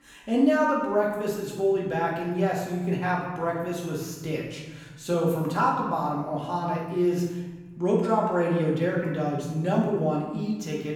And now the breakfast is fully back, and yes, you can have breakfast with Stitch. So from top to bottom, Ohana is. Rope Drop Radio, Derek and Doug's number one e ticket